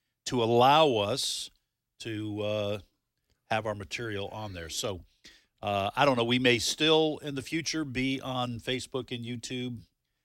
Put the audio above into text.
to allow us to uh, have our material on there. So uh, I don't know. We may still in the future be on Facebook and YouTube,